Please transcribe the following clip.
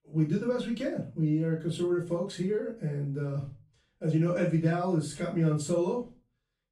we do the best we can. We are conservative folks here and, uh, as you know, Ed Vidal has got me on solo.